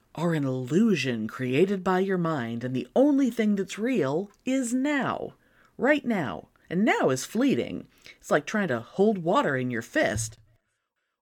are an illusion created by your mind, and the only thing that's real is now. Right now. And now is fleeting. It's like trying to hold water in your fist.